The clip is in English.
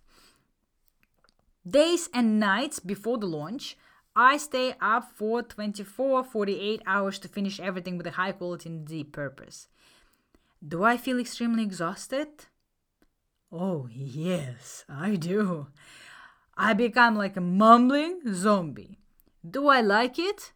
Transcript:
Days and nights before the launch, I stay up for 24, 48 hours to finish everything with a high quality and deep purpose. Do I feel extremely exhausted? Oh, yes, I do. I become like a mumbling zombie. Do I like it?